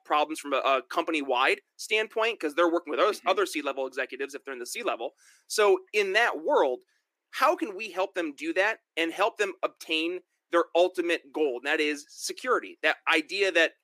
problems from a, a company wide standpoint because they're working with other, mm-hmm. other C level executives if they're in the C level. So, in that world, how can we help them do that and help them obtain their ultimate goal? And that is security that idea that